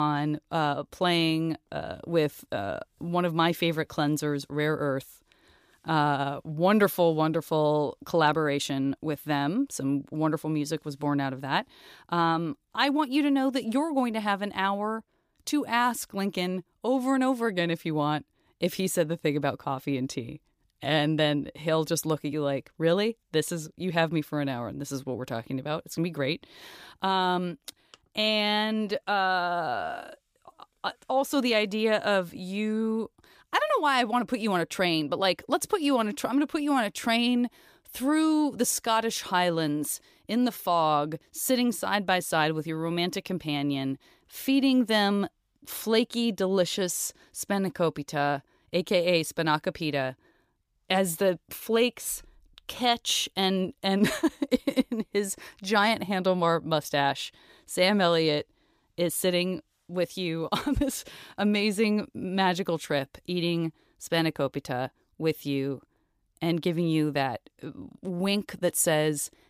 uh, playing uh, with uh, one of my favorite cleansers, Rare Earth. Uh, wonderful, wonderful collaboration with them. Some wonderful music was born out of that. Um, i want you to know that you're going to have an hour to ask lincoln over and over again if you want if he said the thing about coffee and tea and then he'll just look at you like really this is you have me for an hour and this is what we're talking about it's going to be great um, and uh, also the idea of you i don't know why i want to put you on a train but like let's put you on a train i'm going to put you on a train through the Scottish Highlands in the fog sitting side by side with your romantic companion feeding them flaky delicious spanacopita aka spanakopita as the flakes catch and, and in his giant handlebar mustache sam elliot is sitting with you on this amazing magical trip eating spanacopita with you and giving you that wink that says